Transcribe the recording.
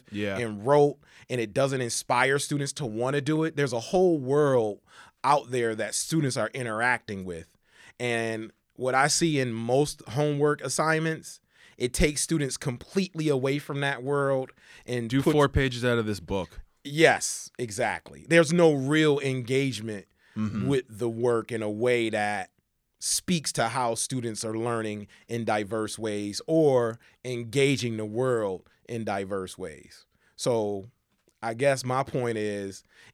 yeah. and rote and it doesn't inspire students to want to do it. There's a whole world out there that students are interacting with. And what i see in most homework assignments it takes students completely away from that world and do put, four pages out of this book yes exactly there's no real engagement mm-hmm. with the work in a way that speaks to how students are learning in diverse ways or engaging the world in diverse ways so i guess my point is